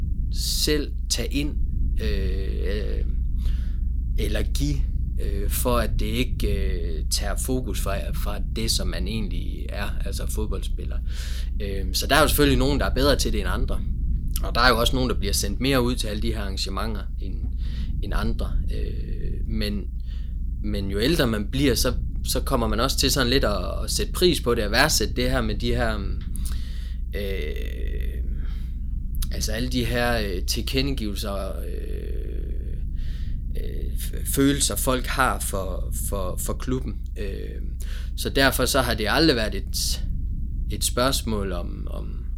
selv tage ind, øh, øh, eller give, øh, for at det ikke øh, tager fokus fra, fra det, som man egentlig er, altså fodboldspiller. Øh, så der er jo selvfølgelig nogen, der er bedre til det end andre. Og der er jo også nogen, der bliver sendt mere ud til alle de her arrangementer, end, end andre. Øh, men... Men jo ældre man bliver, så, så kommer man også til sådan lidt at, at sætte pris på det, og værdsætte det her med de her, øh, altså alle de her øh, tilkendegivelser og øh, øh, følelser, folk har for, for, for klubben. Øh, så derfor så har det aldrig været et, et spørgsmål om, om,